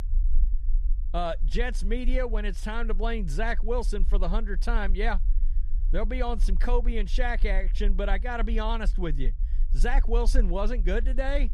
Uh Jets media when it's time to blame Zach Wilson for the hundredth time. Yeah. They'll be on some Kobe and Shaq action, but I gotta be honest with you. Zach Wilson wasn't good today,